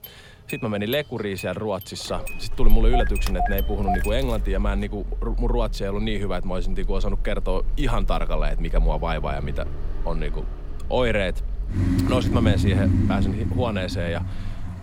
sitten mä menin lekuriisiä Ruotsissa. Sitten tuli mulle yllätyksen, että ne ei puhunut niinku englantia ja en niinku, mun ruotsia ei ollut niin hyvä, että mä olisin niinku osannut kertoa ihan tarkalleen, että mikä mua vaivaa ja mitä on... Niinku oireet. No sit mä menen siihen, pääsen huoneeseen ja